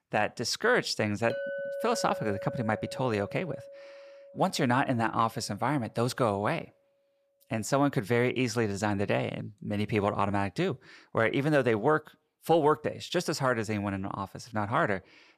that discourage things that philosophically the company might be totally okay with. once you're not in that office environment, those go away. and someone could very easily design the day, and many people automatically do, where even though they work full workdays, just as hard as anyone in an office, if not harder,